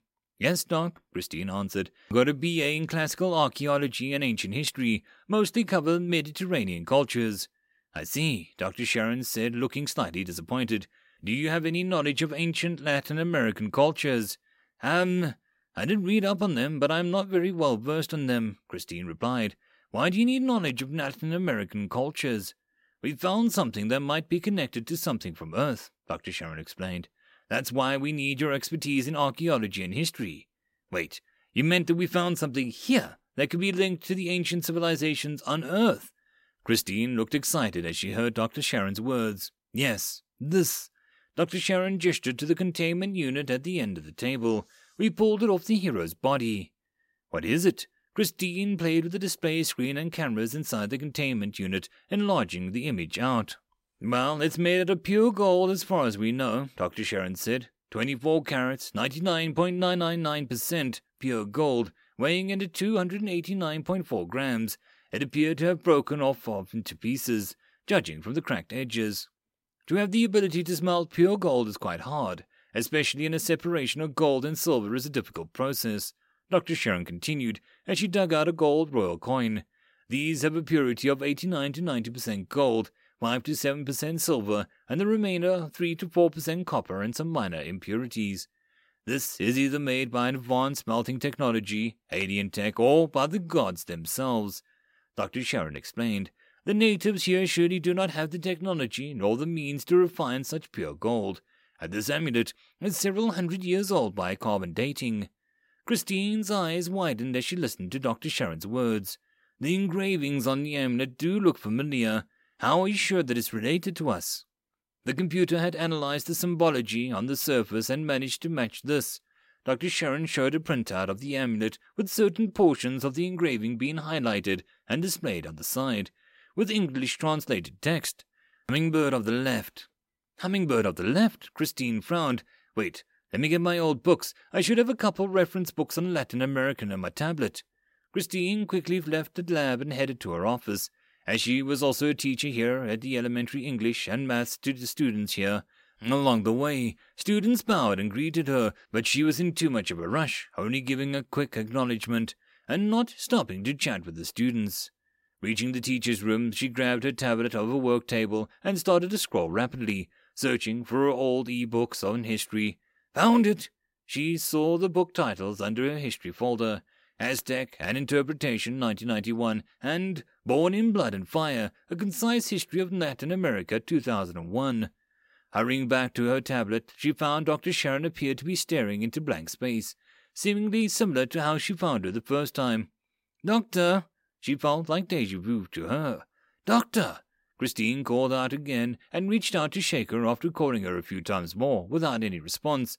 Yes, Doc, Christine answered. Got a BA in classical archaeology and ancient history, mostly cover Mediterranean cultures. I see, doctor Sharon said, looking slightly disappointed. Do you have any knowledge of ancient Latin American cultures? Um I didn't read up on them, but I'm not very well versed on them, Christine replied. Why do you need knowledge of Latin American cultures? We found something that might be connected to something from Earth doctor Sharon explained. That's why we need your expertise in archaeology and history. Wait, you meant that we found something here that could be linked to the ancient civilizations on Earth. Christine looked excited as she heard doctor Sharon's words. Yes, this. Dr. Sharon gestured to the containment unit at the end of the table. We pulled it off the hero's body. What is it? Christine played with the display screen and cameras inside the containment unit, enlarging the image out well it's made out of pure gold as far as we know doctor sharon said twenty four carats ninety nine point nine nine nine per cent pure gold weighing into two hundred and eighty nine point four grams it appeared to have broken off into pieces judging from the cracked edges to have the ability to smelt pure gold is quite hard especially in a separation of gold and silver is a difficult process doctor sharon continued as she dug out a gold royal coin these have a purity of eighty nine to ninety per cent gold 5 to 7 percent silver and the remainder 3 to 4 percent copper and some minor impurities this is either made by an advanced melting technology alien tech or by the gods themselves doctor sharon explained. the natives here surely do not have the technology nor the means to refine such pure gold and this amulet is several hundred years old by carbon dating christine's eyes widened as she listened to doctor sharon's words the engravings on the amulet do look familiar. How are you sure that it's related to us? The computer had analyzed the symbology on the surface and managed to match this. Dr. Sharon showed a printout of the amulet with certain portions of the engraving being highlighted and displayed on the side, with English translated text. Hummingbird of the Left. Hummingbird of the Left? Christine frowned. Wait, let me get my old books. I should have a couple reference books on Latin American on my tablet. Christine quickly left the lab and headed to her office. As she was also a teacher here at the elementary English and maths to the students here. Along the way, students bowed and greeted her, but she was in too much of a rush, only giving a quick acknowledgement, and not stopping to chat with the students. Reaching the teacher's room she grabbed her tablet of a work table and started to scroll rapidly, searching for her old ebooks on history. Found it. She saw the book titles under her history folder. Aztec and Interpretation nineteen ninety one and Born in Blood and Fire, a Concise History of Latin America, 2001. Hurrying back to her tablet, she found Dr. Sharon appeared to be staring into blank space, seemingly similar to how she found her the first time. Doctor, she felt like deja vu to her. Doctor, Christine called out again and reached out to shake her after calling her a few times more, without any response.